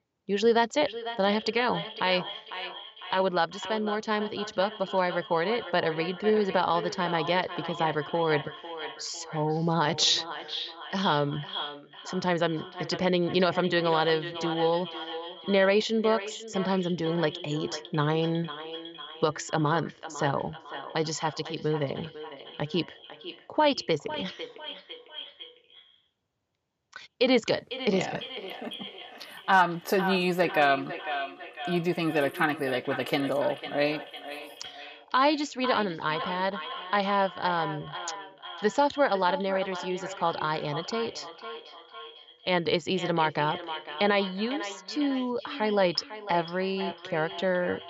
usually that's it. Then I have to go. I I would love to spend more time with each book before I record it, but a read through is about all the time I get because I record so much. Um, sometimes I'm depending, you know, if I'm doing a lot of dual narration books, sometimes I'm doing like eight, nine books a month. So I just have to keep moving. I keep quite busy. It is good, it yeah. is good, um, so you use like um, you do things electronically, like with a Kindle, right? I just read it on an iPad. I have um the software a lot of narrators use is called I Annotate. and it's easy to mark up, and I used to highlight every character